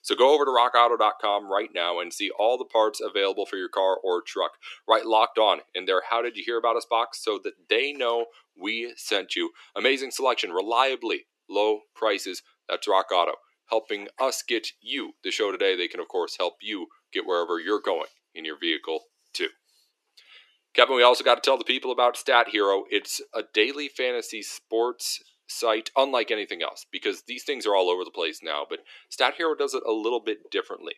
So go over to rockauto.com right now and see all the parts available for your car or truck, right? Locked on in their How Did You Hear About Us box so that they know we sent you amazing selection reliably low prices that's rock auto helping us get you the show today they can of course help you get wherever you're going in your vehicle too kevin we also got to tell the people about stat hero it's a daily fantasy sports site unlike anything else because these things are all over the place now but stat hero does it a little bit differently